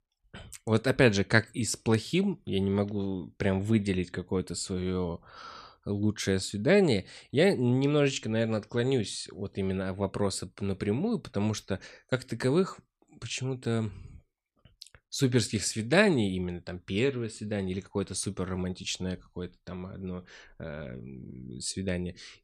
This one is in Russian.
Вот опять же, как и с плохим, я не могу прям выделить какое-то свое лучшее свидание. Я немножечко, наверное, отклонюсь вот именно вопроса напрямую, потому что как таковых почему-то суперских свиданий именно там первое свидание или какое то супер романтичное какое то там одно э, свидание